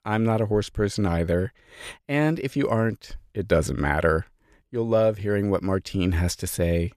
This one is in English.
I'm not a horse person either, and if you aren't, it doesn't matter. You'll love hearing what Martine has to say.